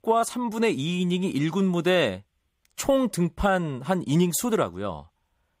(16과 3분의 2이닝이) (1군) 무대 총 등판